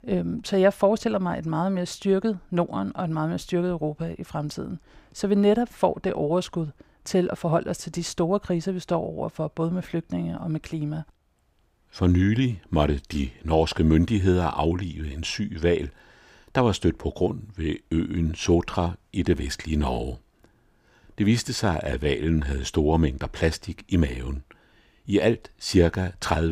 Så jeg forestiller mig et meget mere styrket Norden og et meget mere styrket Europa i fremtiden. Så vi netop får det overskud til at forholde os til de store kriser, vi står overfor, både med flygtninge og med klima. For nylig måtte de norske myndigheder aflive en syg valg, der var stødt på grund ved øen Sotra i det vestlige Norge. Det viste sig, at valen havde store mængder plastik i maven. I alt cirka